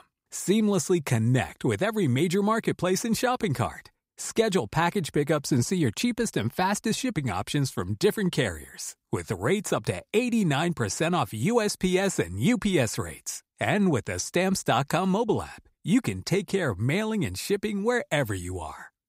seamlessly connect with every major marketplace and shopping cart. Schedule package pickups and see your cheapest and fastest shipping options from different carriers. With rates up to 89% off USPS and UPS rates. And with the Stamps.com mobile app, you can take care of mailing and shipping wherever you are.